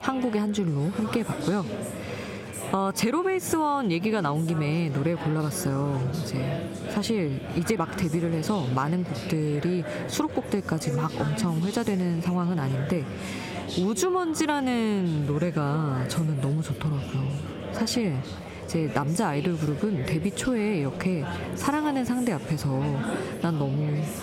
한국의 한 줄로 함께 해봤고요. 어, 제로 베이스 원 얘기가 나온 김에 노래 골라봤어요. 이제, 사실, 이제 막 데뷔를 해서 많은 곡들이 수록곡들까지 막 엄청 회자되는 상황은 아닌데, 우주먼지라는 노래가 저는 너무 좋더라고요. 사실 제 남자 아이돌 그룹은 데뷔 초에 이렇게 사랑하는 상대 앞에서 난 너무